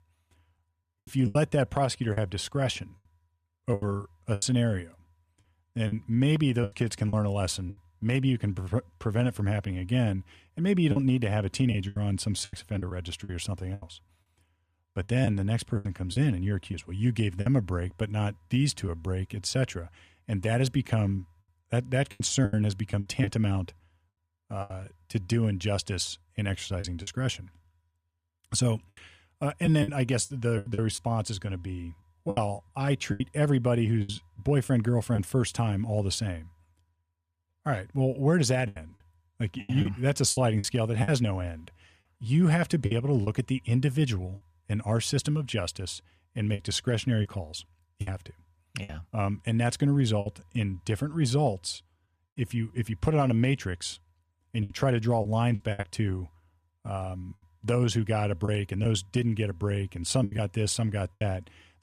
if you let that prosecutor have discretion over a scenario, then maybe those kids can learn a lesson. Maybe you can pre- prevent it from happening again, and maybe you don't need to have a teenager on some sex offender registry or something else. But then the next person comes in and you're accused. Well, you gave them a break, but not these two a break, etc. And that has become that that concern has become tantamount uh, to doing justice in exercising discretion. So. Uh, and then i guess the the response is going to be well i treat everybody who's boyfriend girlfriend first time all the same all right well where does that end like yeah. that's a sliding scale that has no end you have to be able to look at the individual in our system of justice and make discretionary calls you have to yeah um and that's going to result in different results if you if you put it on a matrix and you try to draw lines back to um those who got a break and those didn't get a break and some got this, some got that.